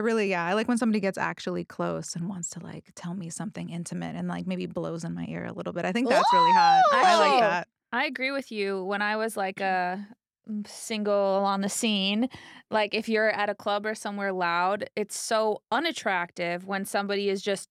really, yeah, I like when somebody gets actually close and wants to like tell me something intimate and like maybe blows in my ear a little bit. I think that's Ooh. really hot. I like that. I agree with you. When I was like a single on the scene, like if you're at a club or somewhere loud, it's so unattractive when somebody is just